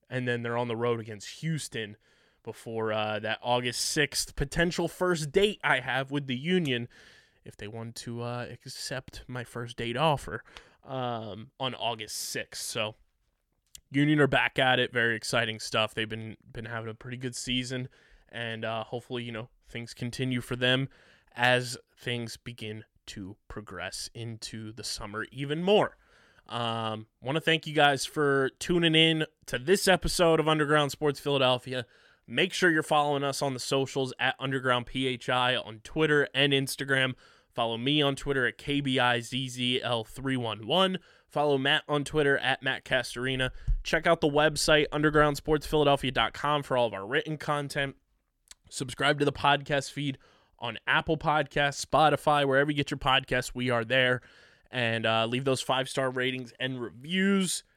and then they're on the road against Houston. Before uh, that, August sixth, potential first date I have with the Union, if they want to uh, accept my first date offer, um, on August sixth. So, Union are back at it. Very exciting stuff. They've been been having a pretty good season, and uh, hopefully, you know, things continue for them as things begin to progress into the summer even more. Um, want to thank you guys for tuning in to this episode of Underground Sports Philadelphia. Make sure you're following us on the socials at Underground PHI on Twitter and Instagram. Follow me on Twitter at KBIZZL311. Follow Matt on Twitter at Matt Castorina. Check out the website, undergroundsportsphiladelphia.com, for all of our written content. Subscribe to the podcast feed on Apple Podcasts, Spotify, wherever you get your podcasts, we are there. And uh, leave those five star ratings and reviews.